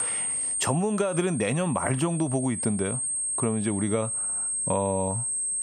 전문가들은 내년 말 정도 보고 있던데요. 그러면 이제 우리가